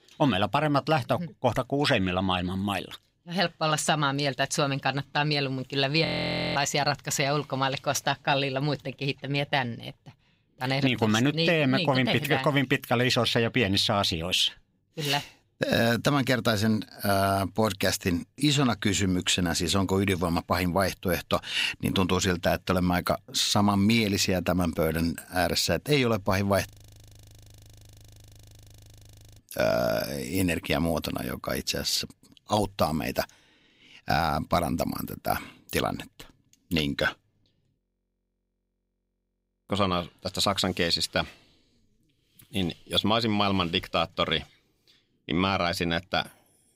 On meillä paremmat lähtökohdat kuin useimmilla maailman mailla. No helppo olla samaa mieltä, että Suomen kannattaa mieluummin kyllä viedä suomalaisia ratkaisuja ulkomaille kuin ostaa kalliilla muiden kehittämiä tänne. Että ehkä... Niin kuin me nyt teemme niin, niin kovin, pitkä, kovin pitkälle isoissa ja pienissä asioissa. Kyllä. Tämän kertaisen podcastin isona kysymyksenä, siis onko ydinvoima pahin vaihtoehto, niin tuntuu siltä, että olemme aika samanmielisiä tämän pöydän ääressä. että Ei ole pahin vaihtoehto energiamuotona, joka itse asiassa auttaa meitä parantamaan tätä tilannetta. Niinkö? Esko sanoi tästä Saksan keisistä, niin jos mä olisin maailman diktaattori niin määräisin, että